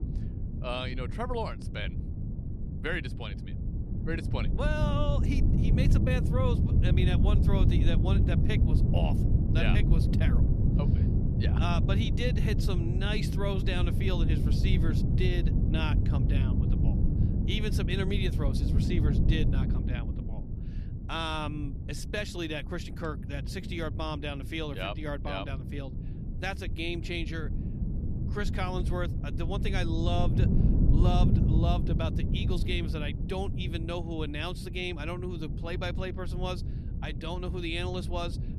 Uh, you know, Trevor Lawrence, Ben, very disappointing to me. Greatest point. Well, he he made some bad throws, but I mean that one throw, the, that one that pick was awful. That yeah. pick was terrible. Oh, yeah. Uh, but he did hit some nice throws down the field, and his receivers did not come down with the ball. Even some intermediate throws, his receivers did not come down with the ball. Um, especially that Christian Kirk, that sixty-yard bomb down the field or fifty-yard yep, bomb yep. down the field. That's a game changer. Chris Collinsworth, uh, the one thing I loved, loved, loved about the Eagles game is that I don't even know who announced the game. I don't know who the play-by-play person was. I don't know who the analyst was,